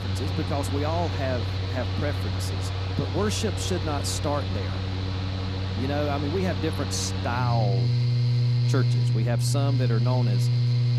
because we all have have preferences. But worship should not start there, you know. I mean, we have different style churches. We have some that are known as